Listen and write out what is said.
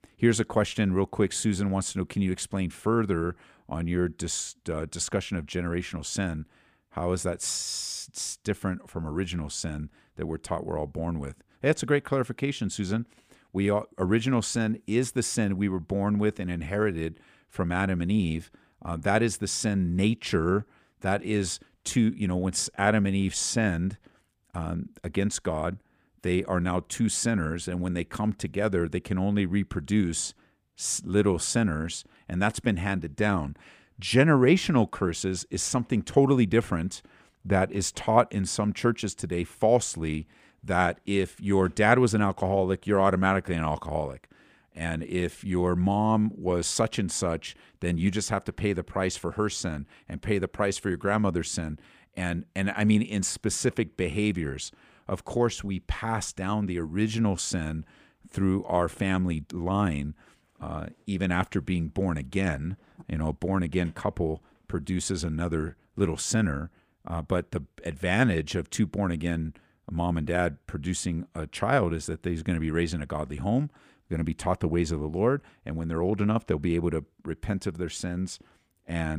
here's a question real quick Susan wants to know can you explain further on your dis- uh, discussion of generational sin? How is that different from original sin that we're taught we're all born with that's a great clarification Susan we all, original sin is the sin we were born with and inherited from Adam and Eve uh, that is the sin nature that is to you know once Adam and Eve sinned um, against God they are now two sinners and when they come together they can only reproduce little sinners and that's been handed down generational curses is something totally different that is taught in some churches today falsely that if your dad was an alcoholic you're automatically an alcoholic and if your mom was such and such then you just have to pay the price for her sin and pay the price for your grandmother's sin and and I mean in specific behaviors of course we pass down the original sin through our family line uh, even after being born again, you know, a born again couple produces another little sinner. Uh, but the advantage of two born again a mom and dad producing a child is that they're going to be raised in a godly home, going to be taught the ways of the Lord, and when they're old enough, they'll be able to repent of their sins